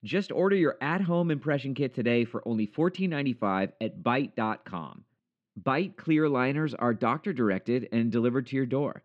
Just order your at home impression kit today for only $14.95 at bite.com. Bite clear liners are doctor directed and delivered to your door.